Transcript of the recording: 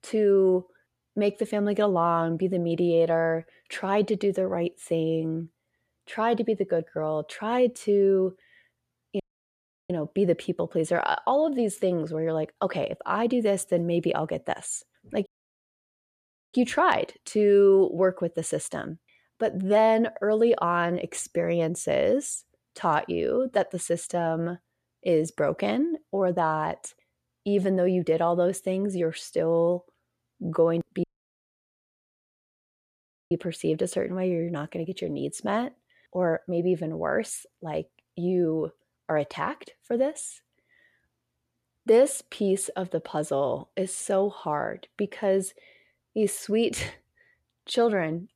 to make the family get along be the mediator tried to do the right thing tried to be the good girl tried to You know, be the people pleaser, all of these things where you're like, okay, if I do this, then maybe I'll get this. Like you tried to work with the system, but then early on experiences taught you that the system is broken, or that even though you did all those things, you're still going to be perceived a certain way. You're not going to get your needs met. Or maybe even worse, like you are attacked for this. This piece of the puzzle is so hard because these sweet children